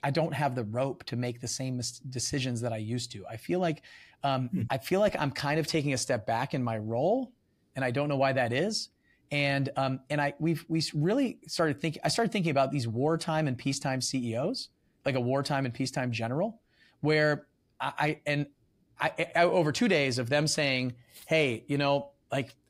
I I don't have the rope to make the same decisions that I used to. I feel like um, mm-hmm. I feel like I'm kind of taking a step back in my role, and I don't know why that is. And um and I we we really started thinking I started thinking about these wartime and peacetime CEOs like a wartime and peacetime general where I and I, I over two days of them saying hey you know like